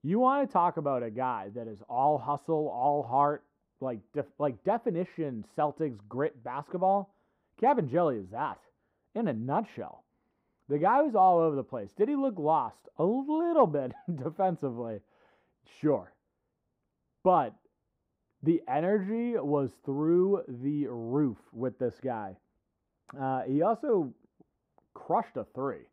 You want to talk about a guy that is all hustle, all heart. Like def- like definition Celtics grit basketball, cabin jelly is that. In a nutshell, the guy was all over the place. Did he look lost a little bit defensively? Sure, but the energy was through the roof with this guy. Uh, he also crushed a three,